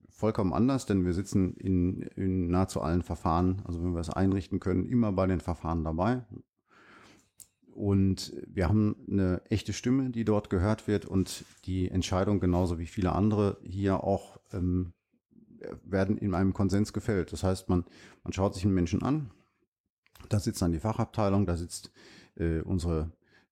vollkommen anders, denn wir sitzen in, in nahezu allen Verfahren, also wenn wir es einrichten können, immer bei den Verfahren dabei und wir haben eine echte Stimme, die dort gehört wird und die Entscheidung genauso wie viele andere hier auch ähm, werden in einem Konsens gefällt. Das heißt, man man schaut sich einen Menschen an, da sitzt dann die Fachabteilung, da sitzt äh, unsere